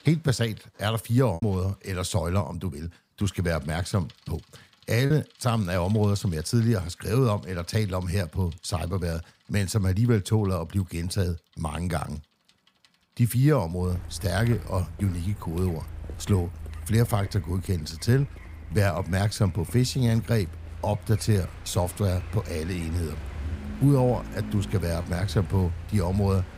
Helt basalt er der fire områder, eller søjler om du vil, du skal være opmærksom på. Alle sammen er områder, som jeg tidligere har skrevet om eller talt om her på Cyberværet, men som alligevel tåler at blive gentaget mange gange. De fire områder, stærke og unikke kodeord, slå flere godkendelse til, vær opmærksom på phishingangreb, opdater software på alle enheder. Udover at du skal være opmærksom på de områder,